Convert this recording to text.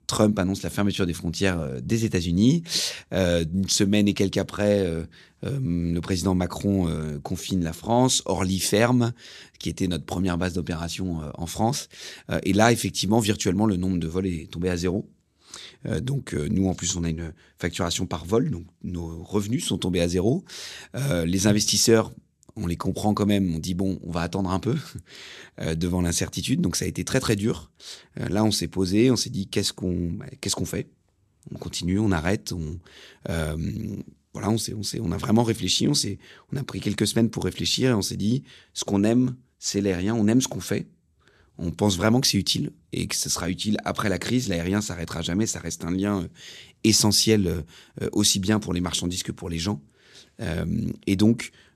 Trump annonce la fermeture des frontières euh, des États-Unis. Euh, une semaine et quelques après, euh, euh, le président Macron euh, confine la France. Orly ferme, qui était notre première base d'opération euh, en France. Euh, et là, effectivement, virtuellement, le nombre de vols est tombé à zéro. Euh, donc, euh, nous en plus, on a une facturation par vol, donc nos revenus sont tombés à zéro. Euh, les investisseurs, on les comprend quand même, on dit bon, on va attendre un peu euh, devant l'incertitude, donc ça a été très très dur. Euh, là, on s'est posé, on s'est dit qu'est-ce qu'on, bah, qu'est-ce qu'on fait On continue, on arrête. on euh, Voilà, on, s'est, on, s'est, on a vraiment réfléchi, on, s'est, on a pris quelques semaines pour réfléchir et on s'est dit ce qu'on aime, c'est l'aérien, hein, on aime ce qu'on fait. On pense vraiment que c'est utile et que ce sera utile après la crise. L'aérien s'arrêtera jamais. Ça reste un lien essentiel aussi bien pour les marchandises que pour les gens. Et donc,